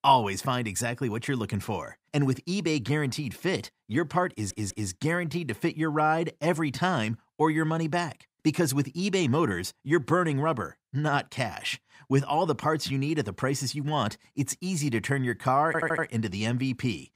always find exactly what you're looking for. And with eBay Guaranteed Fit, your part is guaranteed to fit your ride every time or your money back. Because with eBay Motors, you're burning rubber, not cash. With all the parts you need at the prices you want, it's easy to turn your car into the MVP